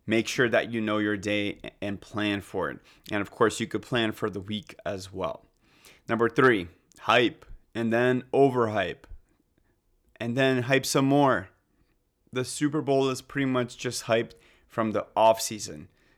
Make sure that you know your day and plan for it. And of course, you could plan for the week as well. Number three, hype, and then overhype, and then hype some more. The Super Bowl is pretty much just hyped from the off season,